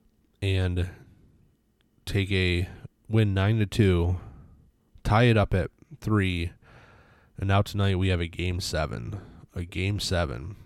and take a win 9 2, tie it up at three. And now tonight we have a game seven. A game seven.